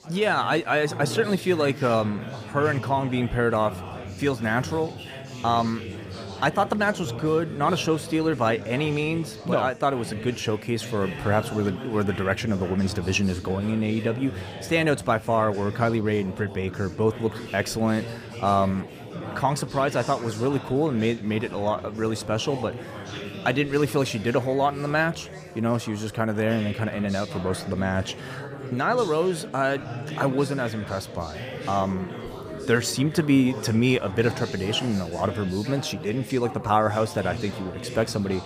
Yeah, I, I I certainly feel like um, her and Kong being paired off feels natural. Um, I thought the match was good, not a show stealer by any means, but no. I thought it was a good showcase for perhaps where the where the direction of the women's division is going in AEW. Standouts by far were Kylie Rae and Britt Baker, both looked excellent. Um, Kong's surprise I thought was really cool and made made it a lot really special. But I didn't really feel like she did a whole lot in the match. You know, she was just kind of there and then kind of in and out for most of the match nyla Rose I I wasn't as impressed by um there seemed to be to me a bit of trepidation in a lot of her movements she didn't feel like the powerhouse that I think you would expect somebody